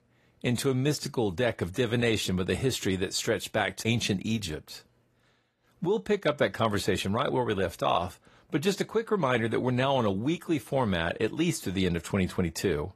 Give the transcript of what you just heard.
into a mystical deck of divination with a history that stretched back to ancient Egypt. We'll pick up that conversation right where we left off. But just a quick reminder that we're now on a weekly format, at least to the end of 2022,